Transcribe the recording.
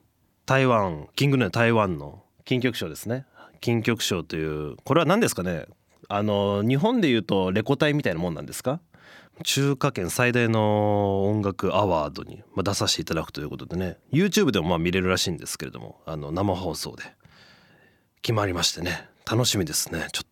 台湾キングヌの台湾の金曲賞ですね金曲賞というこれは何ですかねあの日本ででうとレコタイみたいななもんなんですか中華圏最大の音楽アワードに出させていただくということでね YouTube でもまあ見れるらしいんですけれどもあの生放送で決まりましてね楽しみですねちょ